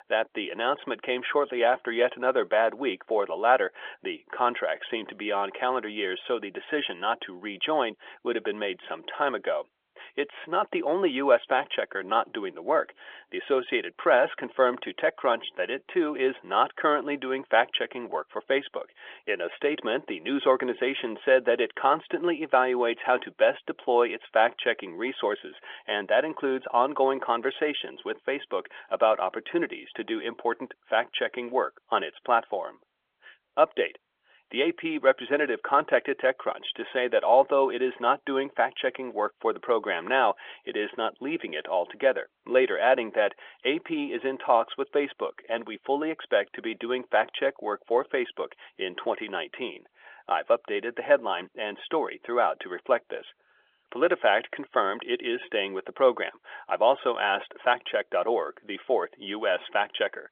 that the announcement came shortly after yet another bad week for the latter. The contract seemed to be on calendar years, so the decision not to rejoin would have been made some time ago. It's not the only U.S. fact checker not doing the work. The Associated Press confirmed to TechCrunch that it too is not currently doing fact checking work for Facebook. In a statement, the news organization said that it constantly evaluates how to best deploy its fact checking resources, and that includes ongoing conversations with Facebook about opportunities to do important fact checking work on its platform. Update the AP representative contacted TechCrunch to say that although it is not doing fact-checking work for the program now, it is not leaving it altogether, later adding that AP is in talks with Facebook and we fully expect to be doing fact-check work for Facebook in 2019. I've updated the headline and story throughout to reflect this. PolitiFact confirmed it is staying with the program. I've also asked factcheck.org, the fourth U.S. fact checker.